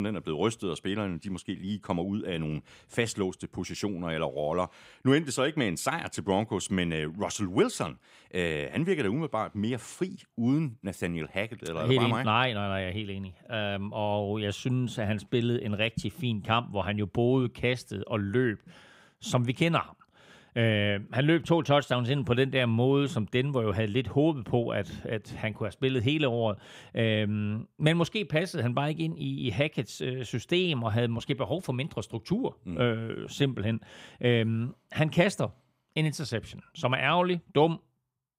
den er blevet rystet, og spillerne måske lige kommer ud af nogle fastlåste positioner eller roller. Nu endte det så ikke med en sejr til Broncos, men øh, Russell Wilson øh, han virker da umiddelbart mere fri uden Nathaniel Hackett. Eller helt bare mig. Enig. Nej, nej, nej, jeg er helt enig. Øhm, og jeg synes, at han spillede en rigtig fin kamp, hvor han jo både kastede og løb, som vi kender ham. Øh, han løb to touchdowns ind på den der måde, som Denver jo havde lidt håbet på, at, at han kunne have spillet hele året. Øh, men måske passede han bare ikke ind i, i Hacketts øh, system, og havde måske behov for mindre struktur, øh, simpelthen. Øh, han kaster en interception, som er ærgerlig, dum,